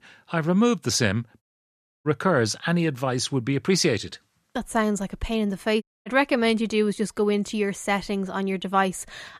i removed the SIM, recurs. Any advice would be appreciated that sounds like a pain in the face i'd recommend you do is just go into your settings on your device